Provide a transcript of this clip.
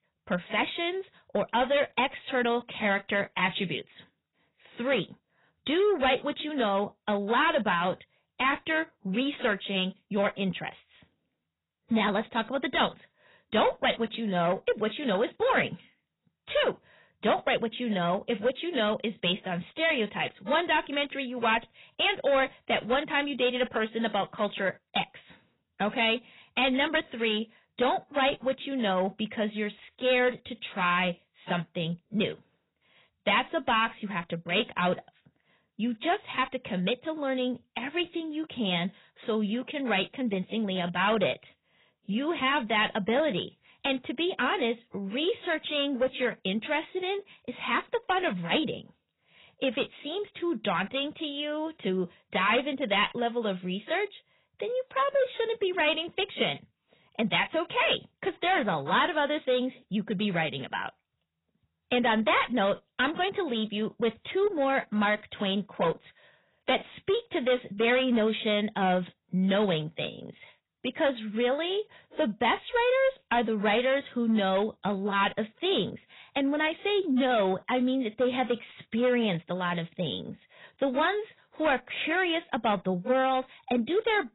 professions, or other external character attributes. Three, do write what you know a lot about after researching your interests. Now let's talk about the don'ts. Don't write what you know if what you know is boring. Two, don't write what you know if what you know is based on stereotypes. One documentary you watched and or that one time you dated a person about culture X. Okay? And number 3, don't write what you know because you're scared to try something new. That's a box you have to break out of. You just have to commit to learning everything you can so you can write convincingly about it. You have that ability. And to be honest, researching what you're interested in is half the fun of writing. If it seems too daunting to you to dive into that level of research, then you probably shouldn't be writing fiction. And that's okay, because there's a lot of other things you could be writing about. And on that note, I'm going to leave you with two more Mark Twain quotes that speak to this very notion of knowing things. Because really, the best writers are the writers who know a lot of things. And when I say know, I mean that they have experienced a lot of things. The ones who are curious about the world and do their